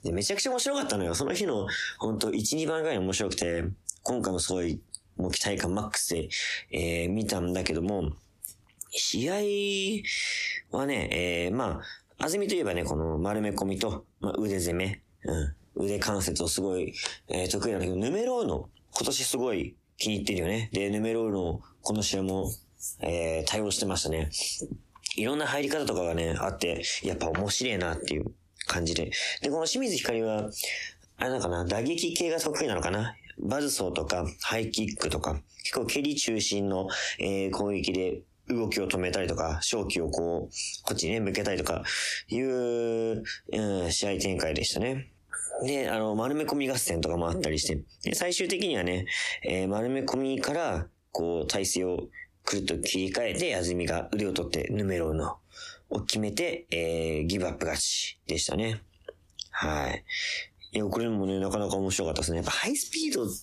で。めちゃくちゃ面白かったのよ。その日の、本当1、2番ぐらい面白くて、今回もすごい、もう期待感マックスで、えー、見たんだけども、試合はね、えー、まあ、安住といえばね、この丸め込みと、まあ、腕攻め、うん、腕関節をすごい、えー、得意なんだけど、ヌメロウの、今年すごい気に入ってるよね。で、ヌメロウの、この試合も、えー、対応してましたね。いろんな入り方とかがね、あって、やっぱ面白いなっていう感じで。で、この清水光は、あれなのかな、打撃系が得意なのかなバズソーとか、ハイキックとか、結構蹴り中心の、えー、攻撃で動きを止めたりとか、勝機をこう、こっちにね、向けたりとか、いう、うん、試合展開でしたね。で、あの、丸め込み合戦とかもあったりして、で最終的にはね、えー、丸め込みから、こう、体勢をくるっと切り替えて、安美が腕を取って、ヌメロウの、を決めて、えー、ギブアップ勝ち、でしたね。はい。いや、これもね、なかなか面白かったですね。やっぱ、ハイスピード